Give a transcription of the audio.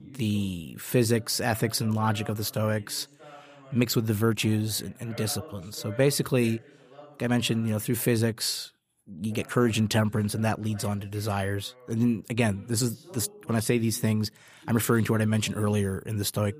the physics ethics and logic of the stoics mixed with the virtues and, and disciplines. so basically, like i mentioned, you know, through physics, you get courage and temperance, and that leads on to desires. and then, again, this is, this, when i say these things, i'm referring to what i mentioned earlier in the stoic,